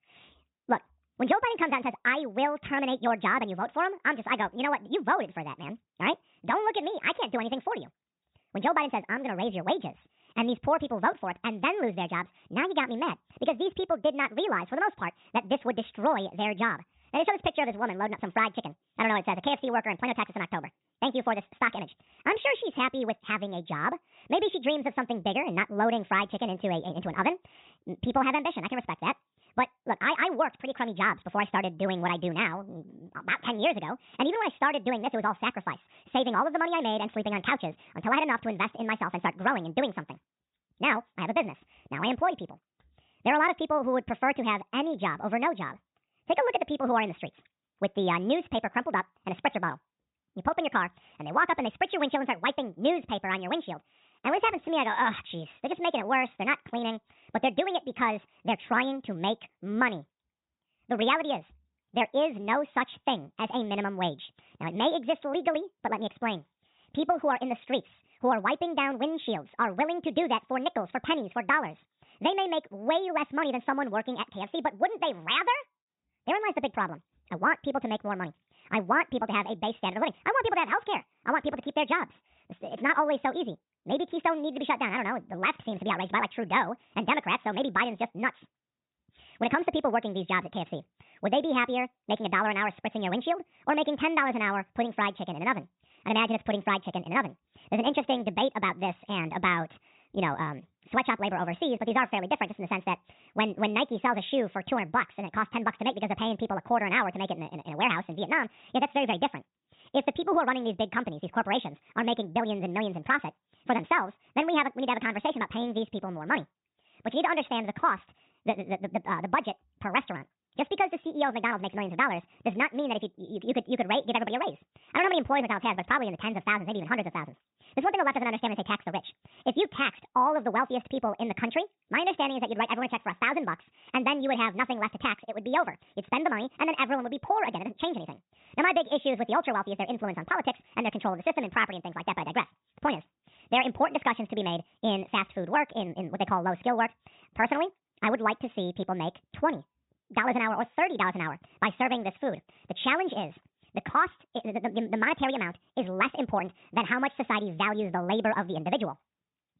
Look. When Joe Biden comes out and says, I will terminate your job and you vote for him. I'm just, I go, you know what? You voted for that man. All right. Don't look at me. I can't do anything for you. When Joe Biden says, I'm going to raise your wages and these poor people vote for it and then lose their jobs. Now you got me mad because these people did not realize for the most part that this would destroy their job. Now they show this picture of this woman loading up some fried chicken. I don't know what it says. A KFC worker in Plano, Texas in October. Thank you for this stock image. I'm sure she's happy with having a job. Maybe she dreams of something bigger and not loading fried chicken into a into an oven. People have ambition. I can respect that. But look, I, I worked pretty crummy jobs before I started doing what I do now about ten years ago. And even when I started doing this, it was all sacrifice, saving all of the money I made and sleeping on couches until I had enough to invest in myself and start growing and doing something now i have a business now i employ people there are a lot of people who would prefer to have any job over no job take a look at the people who are in the streets with the uh, newspaper crumpled up and a spritzer bottle you pull up in your car and they walk up and they spritz your windshield and start wiping newspaper on your windshield and when this happens to me i go oh jeez they're just making it worse they're not cleaning but they're doing it because they're trying to make money the reality is, there is no such thing as a minimum wage. Now, it may exist legally, but let me explain. People who are in the streets, who are wiping down windshields, are willing to do that for nickels, for pennies, for dollars. They may make way less money than someone working at KFC, but wouldn't they rather? Therein lies the big problem. I want people to make more money. I want people to have a base standard of living. I want people to have health care. I want people to keep their jobs. It's not always so easy. Maybe Keystone needed to be shut down. I don't know. The left seems to be outraged by it, like Trudeau and Democrats, so maybe Biden's just nuts. When it comes to people working these jobs at KFC, would they be happier making a dollar an hour spritzing your windshield or making 10 dollars an hour putting fried chicken in an oven? I would imagine it's putting fried chicken in an oven. There's an interesting debate about this and about you know um sweatshop labor overseas, but these are fairly different, just in the sense that when when Nike sells a shoe for two hundred bucks and it costs ten bucks to make because they're paying people a quarter an hour to make it in a, in, a, in a warehouse in Vietnam, yeah that's very, very different. If the people who are running these big companies, these corporations, are making billions and millions in profit for themselves, then we have a we need to have a conversation about paying these people more money. But you need to understand the cost, the, the, the, the, uh, the budget per restaurant. Just because the CEO of McDonald's makes millions of dollars does not mean that if you, you, you could, you could rate, give everybody a raise. I don't know how many employees McDonald's has, but it's probably in the tens of thousands, maybe even hundreds of thousands. There's one thing the left doesn't understand when they say tax the rich. If you taxed all of the wealthiest people in the country, my understanding is that you'd write everyone a check for a thousand bucks and then you would have nothing left to tax it would be over you'd spend the money and then everyone would be poor again it doesn't change anything now my big issues with the ultra wealthy is their influence on politics and their control of the system and property and things like that but i digress the point is there are important discussions to be made in fast food work in, in what they call low skill work personally i would like to see people make 20 Dollars an hour or thirty dollars an hour by serving this food. The challenge is the cost. The, the the The monetary amount is less important than how much society values the labor of the individual.